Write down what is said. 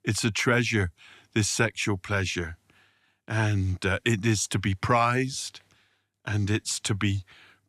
It's a treasure, this sexual pleasure. And uh, it is to be prized and it's to be